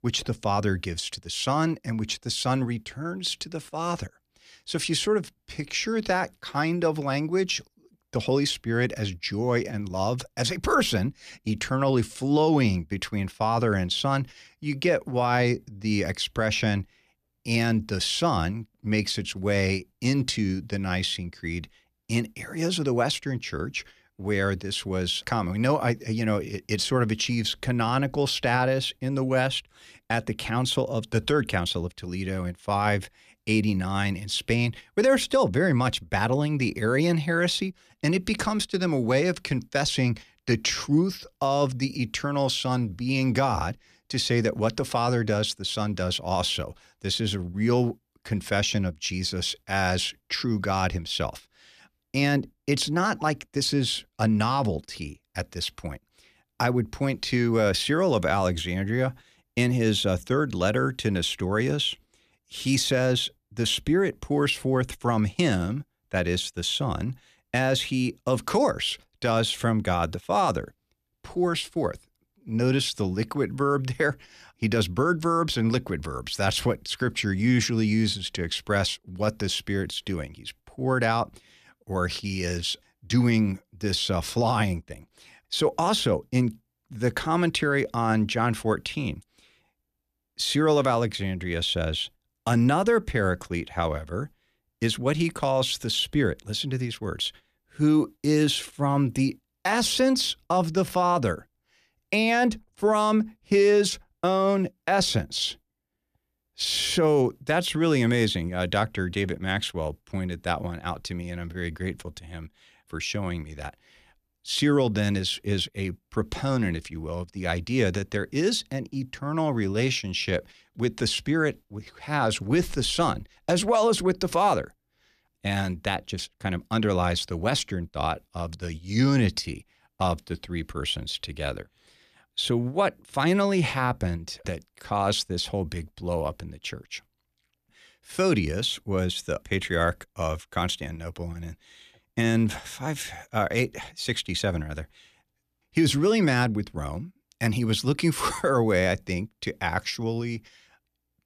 which the Father gives to the Son and which the Son returns to the Father. So, if you sort of picture that kind of language, the Holy Spirit as joy and love, as a person eternally flowing between Father and Son, you get why the expression and the Son makes its way into the Nicene Creed in areas of the Western Church where this was common we know i you know it, it sort of achieves canonical status in the west at the council of the third council of toledo in 589 in spain where they're still very much battling the arian heresy and it becomes to them a way of confessing the truth of the eternal son being god to say that what the father does the son does also this is a real confession of jesus as true god himself and it's not like this is a novelty at this point. I would point to uh, Cyril of Alexandria in his uh, third letter to Nestorius. He says, The Spirit pours forth from him, that is the Son, as he, of course, does from God the Father. Pours forth. Notice the liquid verb there. He does bird verbs and liquid verbs. That's what scripture usually uses to express what the Spirit's doing. He's poured out. Or he is doing this uh, flying thing. So, also in the commentary on John 14, Cyril of Alexandria says, another Paraclete, however, is what he calls the Spirit. Listen to these words who is from the essence of the Father and from his own essence so that's really amazing uh, dr david maxwell pointed that one out to me and i'm very grateful to him for showing me that cyril then is, is a proponent if you will of the idea that there is an eternal relationship with the spirit who has with the son as well as with the father and that just kind of underlies the western thought of the unity of the three persons together so, what finally happened that caused this whole big blow up in the church? Photius was the patriarch of Constantinople and in, in five uh, eight 867, rather. He was really mad with Rome and he was looking for a way, I think, to actually